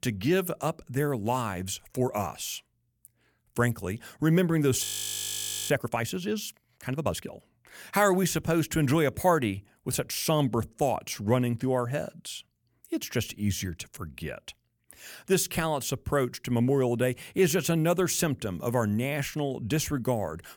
to give up their lives for us. Frankly, remembering those sacrifices is kind of a buzzkill. How are we supposed to enjoy a party with such somber thoughts running through our heads? It's just easier to forget. This callous approach to Memorial Day is just another symptom of our national disregard